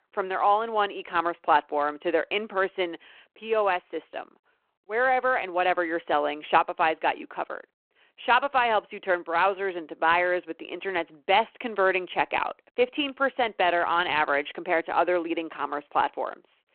from their all in one e commerce platform to their in person POS system. Wherever and whatever you're selling, Shopify's got you covered. Shopify helps you turn browsers into buyers with the internet's best converting checkout, 15% better on average compared to other leading commerce platforms,